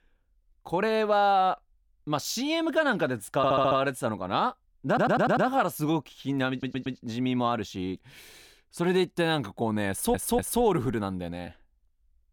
これは、まあ、CM かなんかで使われてたのかなだからすごく気なじみもあるしそれでいってなんかこうねソウルフルなんだよね